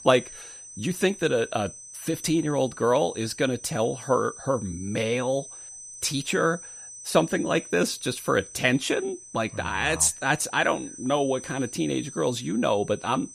Like you think that a fifteen a year old girl is gonna tell her her male teacher something like this just for attention? Like that, oh, wow. that's that's I don't know what kind of teenage girls you know, but I'm